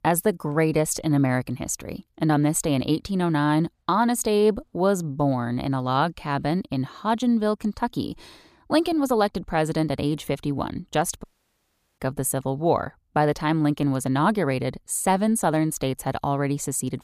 as the greatest in American history. And on this day in 1809, Honest Abe was born in a log cabin in Hodgenville, Kentucky. Lincoln was elected president at age 51, just before outbreak of the Civil War. By the time Lincoln was inaugurated, 7 southern states had already seceded